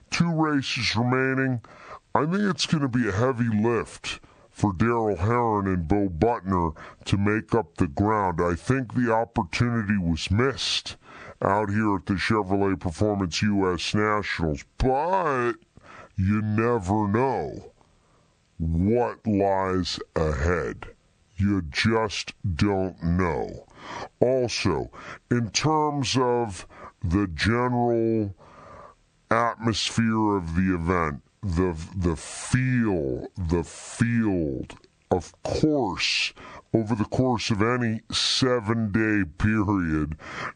Two races remaining. I think it's going to be a heavy lift for Daryl Heron and Bo Butner to make up the ground. I think the opportunity was missed out here at the Chevrolet Performance US Nationals, but you never know what lies ahead. You just don't know. Also, in terms of the general atmosphere of the event, the, the feel, the field. Of course, over the course of any seven day period,